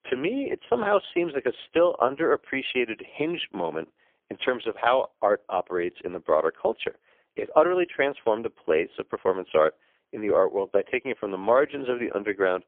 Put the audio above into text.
to me it somehow seems like a still underappreciated hinge moment in terms of how art operates in the broader culture it utterly transformed the place of performance art in the art world by taking it from the margins of the underground